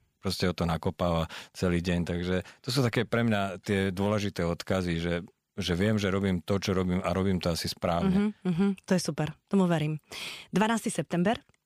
proste o to nakopáva celý deň. Takže to sú také pre mňa tie dôležité odkazy, že že viem, že robím to, čo robím a robím to asi správne. Uh-huh, uh-huh. To je super, tomu verím. 12. september?